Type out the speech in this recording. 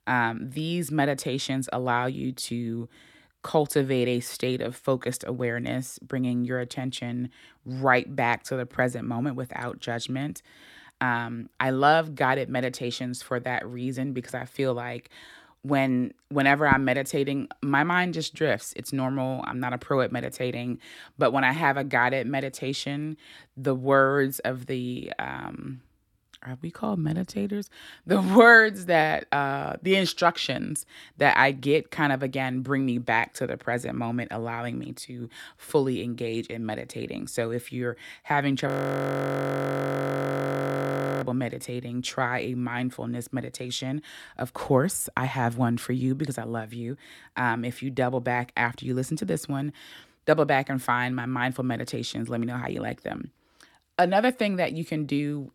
these meditations allow you to cultivate a state of focused awareness, bringing your attention right back to the present moment without judgment. Um, I love guided meditations for that reason because I feel like. When, whenever I'm meditating, my mind just drifts. It's normal. I'm not a pro at meditating. But when I have a guided meditation, the words of the, um, are we called meditators the words that uh the instructions that I get kind of again bring me back to the present moment allowing me to fully engage in meditating so if you're having trouble meditating try a mindfulness meditation of course i have one for you because i love you um if you double back after you listen to this one double back and find my mindful meditations let me know how you like them another thing that you can do